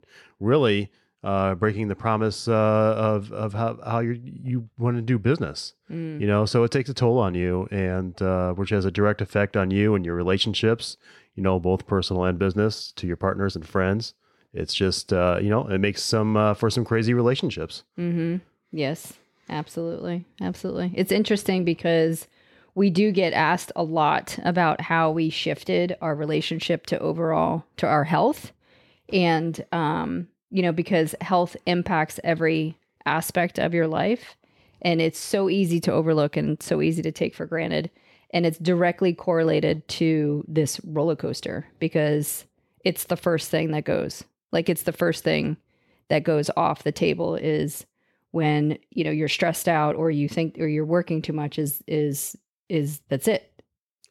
really uh, breaking the promise uh, of of how how you're, you you want to do business mm. you know so it takes a toll on you and uh, which has a direct effect on you and your relationships you know both personal and business to your partners and friends it's just uh, you know it makes some uh, for some crazy relationships mm-hmm. Yes, absolutely, absolutely. It's interesting because we do get asked a lot about how we shifted our relationship to overall to our health. And um, you know, because health impacts every aspect of your life and it's so easy to overlook and so easy to take for granted and it's directly correlated to this roller coaster because it's the first thing that goes. Like it's the first thing that goes off the table is when you know you're stressed out or you think or you're working too much is is is that's it